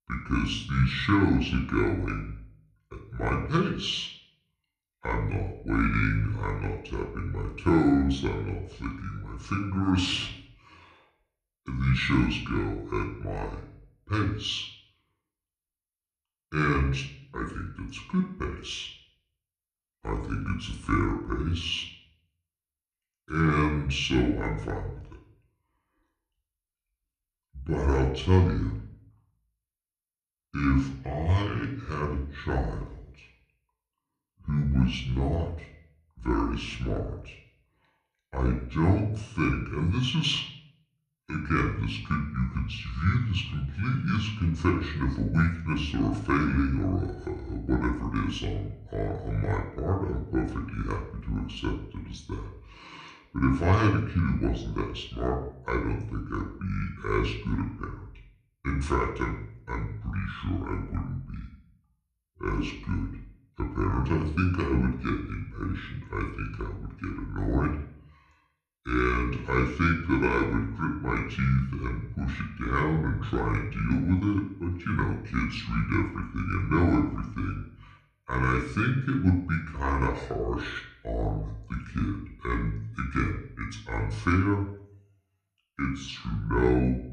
because these shows are going at my pace. I'm not waiting. I'm not tapping my toes. I'm not flicking my fingers. these shows go at my pace. And I think that's a good pace. I think it's a fair pace. And so I'm fine with it. But I'll tell you if I had a child who was not very smart, I don't think, and this is again this could you could view this completely as a confession of a weakness or a failing or a, a, whatever it is on, on on my part i'm perfectly happy to accept it as that but if i had a kid who wasn't that smart i don't think i'd be as good a parent in fact i'm i'm pretty sure i wouldn't be as good a parent i think i would get impatient i think i would get annoyed and i think that i would grit my teeth and push it down and try and deal with it but you know kids read everything and know everything and i think it would be kind of harsh on the kid and again it's unfair it's through no